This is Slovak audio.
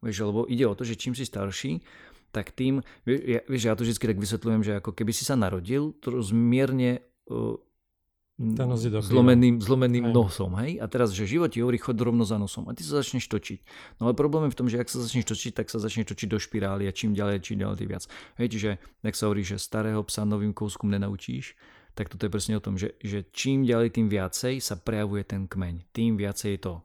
Vieš, lebo ide o to, že čím si starší, tak tým. Vieš, ja, vieš, ja to vždy tak vysvetľujem, že ako keby si sa narodil, to zmierne Danozí uh, došlo. Zlomeným, zlomeným nosom. Hej? A teraz, že život je hovorí, chod rovno za nosom. A ty sa začneš točiť. No ale problém je v tom, že ak sa začneš točiť, tak sa začneš točiť do špirály a čím ďalej, čím ďalej, čím ďalej tým viac. Vieš, že nech sa hovorí, že starého psa novým kouskom nenaučíš tak toto je presne o tom, že, že čím ďalej, tým viacej sa prejavuje ten kmeň. Tým viacej je to